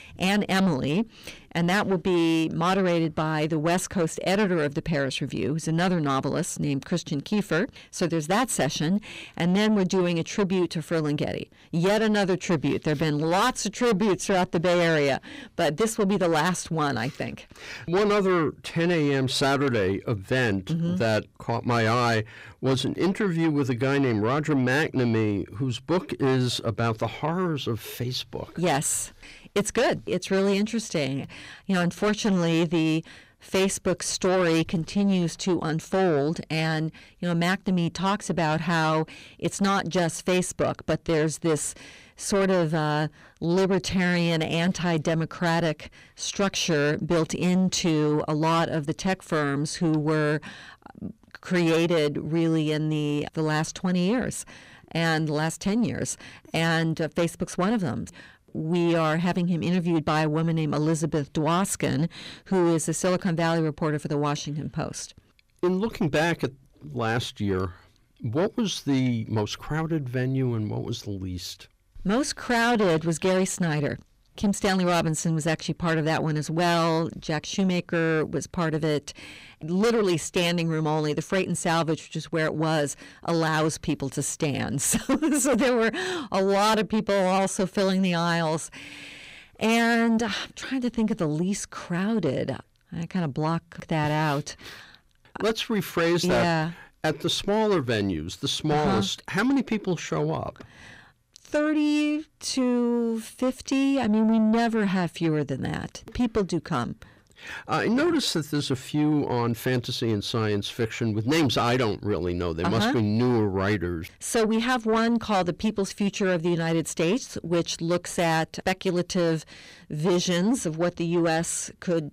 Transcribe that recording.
and Emily. And that will be moderated by the West Coast editor of the Paris Review, who's another novelist named Christian Kiefer. So there's that session. And then we're doing a tribute to Ferlinghetti, yet another tribute. There have been lots of tributes throughout the Bay Area, but this will be the last one, I think. One other 10 a.m. Saturday event mm-hmm. that caught my eye was an interview with a guy named Roger McNamee, whose book is about the horrors of Facebook. Yes. It's good. It's really interesting. You know, unfortunately, the Facebook story continues to unfold, and you know, McNamee talks about how it's not just Facebook, but there's this sort of uh, libertarian, anti-democratic structure built into a lot of the tech firms who were created really in the the last twenty years and the last ten years, and uh, Facebook's one of them. We are having him interviewed by a woman named Elizabeth Dwoskin, who is a Silicon Valley reporter for the Washington Post. In looking back at last year, what was the most crowded venue, and what was the least? Most crowded was Gary Snyder kim stanley robinson was actually part of that one as well jack shoemaker was part of it literally standing room only the freight and salvage which is where it was allows people to stand so, so there were a lot of people also filling the aisles and i'm trying to think of the least crowded i kind of block that out let's rephrase that yeah. at the smaller venues the smallest uh-huh. how many people show up 30 to 50. I mean, we never have fewer than that. People do come. I notice yeah. that there's a few on fantasy and science fiction with names I don't really know. They uh-huh. must be newer writers. So we have one called The People's Future of the United States, which looks at speculative visions of what the U.S. could